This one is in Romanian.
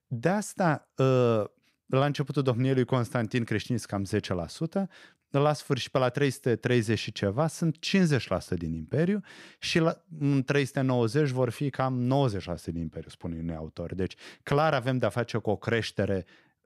De asta. La începutul domniei lui Constantin, creștinii cam 10%, la sfârșit, pe la 330 și ceva, sunt 50% din imperiu, și în 390 vor fi cam 90% din imperiu, spune un autori. Deci, clar avem de-a face cu o creștere